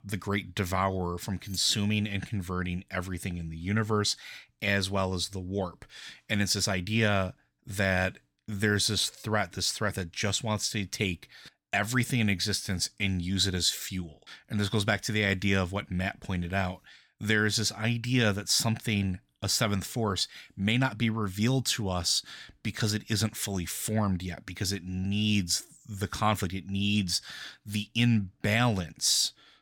the great devourer from consuming and converting everything in the universe as well as the warp and it's this idea that there's this threat this threat that just wants to take everything in existence and use it as fuel and this goes back to the idea of what matt pointed out there is this idea that something a seventh force may not be revealed to us because it isn't fully formed yet. Because it needs the conflict, it needs the imbalance